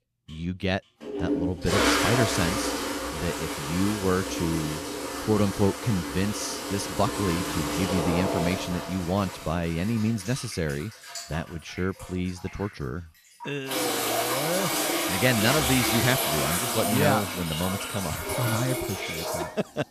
you get that little bit of spider sense that if you were to quote-unquote convince this buckley to give you the information that you want by any means necessary that would sure please the torturer. Uh... and again none of these you have to do i'm just letting you yeah. know when the moments come up and i appreciate that